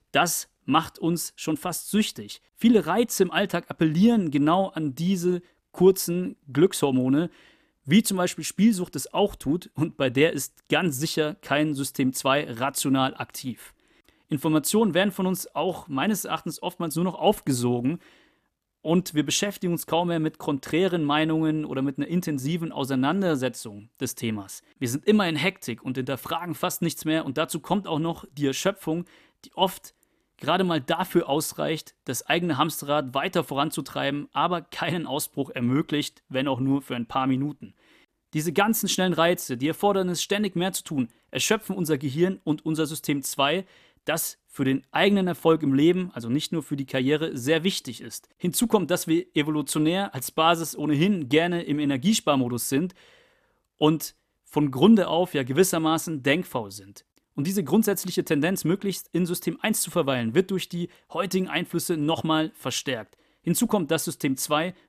das macht uns schon fast süchtig. Viele Reize im Alltag appellieren genau an diese kurzen Glückshormone, wie zum Beispiel Spielsucht es auch tut, und bei der ist ganz sicher kein System 2 rational aktiv. Informationen werden von uns auch meines Erachtens oftmals nur noch aufgesogen. Und wir beschäftigen uns kaum mehr mit konträren Meinungen oder mit einer intensiven Auseinandersetzung des Themas. Wir sind immer in Hektik und hinterfragen fast nichts mehr. Und dazu kommt auch noch die Erschöpfung, die oft gerade mal dafür ausreicht, das eigene Hamsterrad weiter voranzutreiben, aber keinen Ausbruch ermöglicht, wenn auch nur für ein paar Minuten. Diese ganzen schnellen Reize, die erfordern es, ständig mehr zu tun, erschöpfen unser Gehirn und unser System 2 das für den eigenen Erfolg im Leben, also nicht nur für die Karriere, sehr wichtig ist. Hinzu kommt, dass wir evolutionär als Basis ohnehin gerne im Energiesparmodus sind und von Grunde auf ja gewissermaßen denkfaul sind. Und diese grundsätzliche Tendenz, möglichst in System 1 zu verweilen, wird durch die heutigen Einflüsse nochmal verstärkt. Hinzu kommt, dass System 2